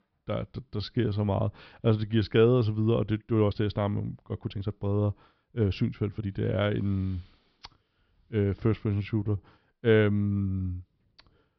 der, der, der sker så meget. Altså, det giver skade videre, og det, det var jo også det, jeg snart, at man godt kunne tænke sig et bredere øh, synsfelt, fordi det er en first person shooter um,